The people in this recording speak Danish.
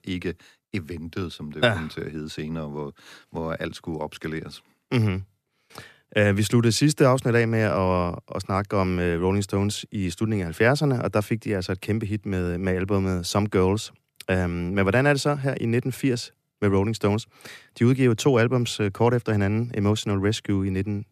ikke eventet, som det ja. var til at hedde, scener, hvor, hvor alt skulle opskaleres. Mm-hmm. Vi sluttede sidste afsnit af med at, at snakke om Rolling Stones i slutningen af 70'erne, og der fik de altså et kæmpe hit med, med albumet Some Girls. Men hvordan er det så her i 1980 med Rolling Stones? De udgav to albums kort efter hinanden, Emotional Rescue i